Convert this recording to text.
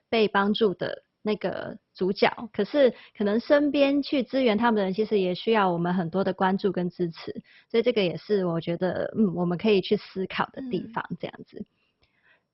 被帮助的那个主角。嗯、可是可能身边去支援他们的人，其实也需要我们很多的关注跟支持。所以这个也是我觉得，嗯，我们可以去思考的地方，这样子。嗯